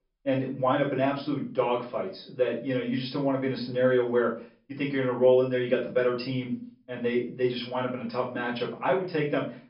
and wind up in absolute dogfights that you know you just don't want to be in a scenario where you think you're going to roll in there? You got the better team, and they, they just wind up in a tough matchup. I would take them.